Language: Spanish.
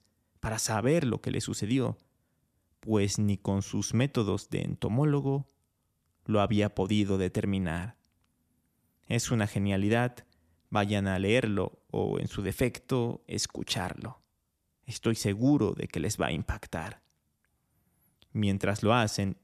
para saber lo que le sucedió, pues ni con sus métodos de entomólogo lo había podido determinar. Es una genialidad, vayan a leerlo o en su defecto escucharlo. Estoy seguro de que les va a impactar. Mientras lo hacen,